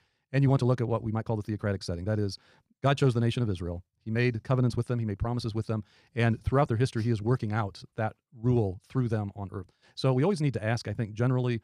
and you want to look at what we might call the theocratic setting that is god chose the nation of israel he made covenants with them he made promises with them and throughout their history he is working out that rule through them on earth. So we always need to ask, I think generally